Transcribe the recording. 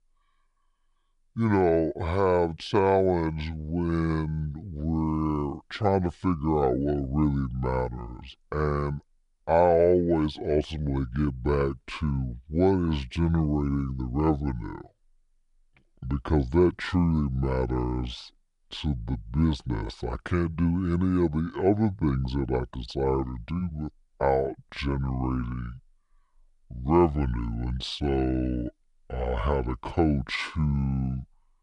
you know have challenge when we're trying to figure out what really matters and i always ultimately get back to what is generating the revenue because that truly matters to the business i can't do any of the other things that i desire to do without generating revenue and so i had a coach who